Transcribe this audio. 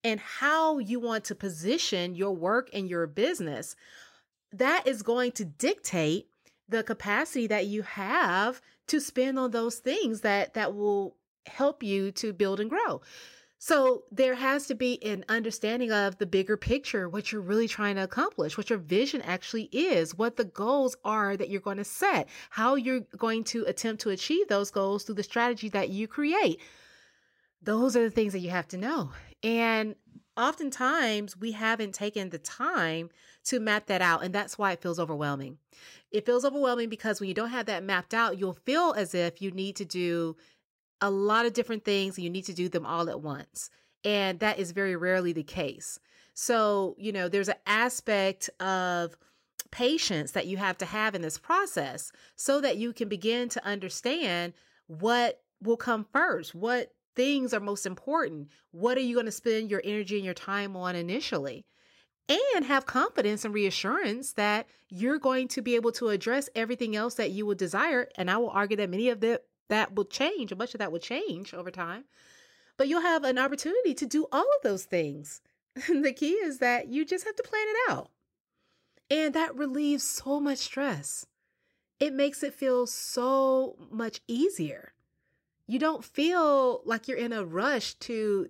and how you want to position your work and your business, that is going to dictate the capacity that you have to spend on those things that that will help you to build and grow. So, there has to be an understanding of the bigger picture, what you're really trying to accomplish, what your vision actually is, what the goals are that you're going to set, how you're going to attempt to achieve those goals through the strategy that you create. Those are the things that you have to know. And oftentimes, we haven't taken the time to map that out. And that's why it feels overwhelming. It feels overwhelming because when you don't have that mapped out, you'll feel as if you need to do a lot of different things and you need to do them all at once and that is very rarely the case so you know there's an aspect of patience that you have to have in this process so that you can begin to understand what will come first what things are most important what are you going to spend your energy and your time on initially and have confidence and reassurance that you're going to be able to address everything else that you will desire and i will argue that many of the that will change a bunch of that will change over time but you'll have an opportunity to do all of those things and the key is that you just have to plan it out and that relieves so much stress it makes it feel so much easier you don't feel like you're in a rush to